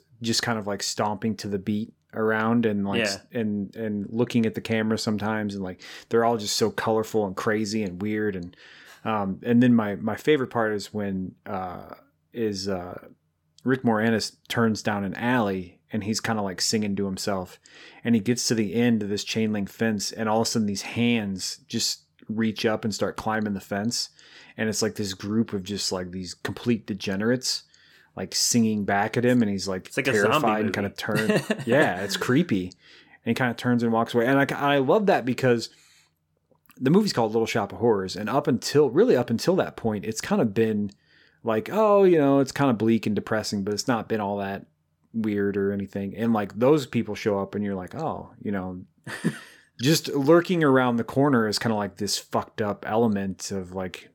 just kind of like stomping to the beat around and like yeah. and and looking at the camera sometimes and like they're all just so colorful and crazy and weird and um, and then my, my favorite part is when uh is uh Rick Moranis turns down an alley and he's kind of like singing to himself and he gets to the end of this chain link fence and all of a sudden these hands just reach up and start climbing the fence and it's like this group of just like these complete degenerates like singing back at him and he's like, it's like terrified a and movie. kind of turn. yeah. It's creepy. And he kind of turns and walks away. And I, I love that because the movie's called little shop of horrors. And up until really up until that point, it's kind of been like, Oh, you know, it's kind of bleak and depressing, but it's not been all that weird or anything. And like those people show up and you're like, Oh, you know, just lurking around the corner is kind of like this fucked up element of like,